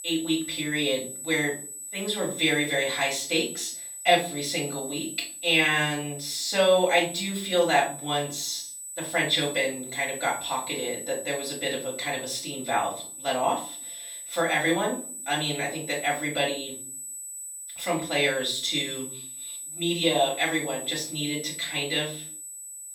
eight week period where things were very, very high stakes every single week. And so I do feel that once the French Open kind of got pocketed, that there was a bit of a kind of a steam valve let off for everyone. I mean, I think that everybody from players to media, everyone just needed to kind of